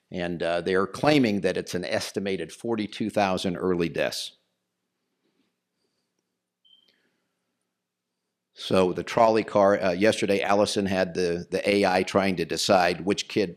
and uh, they're claiming that it's an estimated 42000 early deaths so the trolley car uh, yesterday allison had the, the ai trying to decide which kid